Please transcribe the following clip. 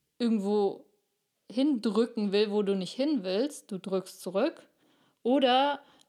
Irgendwo hindrücken will, wo du nicht hin willst, du drückst zurück oder